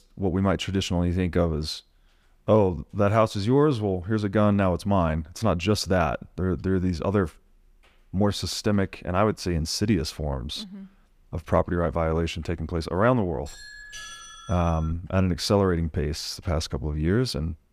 what we might traditionally think of as oh, that house is yours. Well, here's a gun. Now it's mine. It's not just that, there are, there are these other more systemic and I would say insidious forms. Mm-hmm. Of property right violation taking place around the world um, at an accelerating pace the past couple of years, and